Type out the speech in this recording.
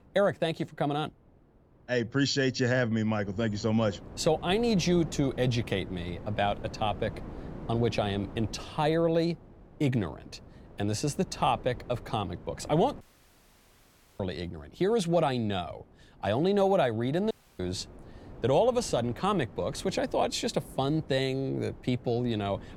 Eric, thank you for coming on. Hey, appreciate you having me, Michael. Thank you so much. So I need you to educate me about a topic on which I am entirely ignorant, and this is the topic of comic books. I won't. entirely ignorant. Here is what I know. I only know what I read in the news. That all of a sudden, comic books, which I thought is just a fun thing that people, you know,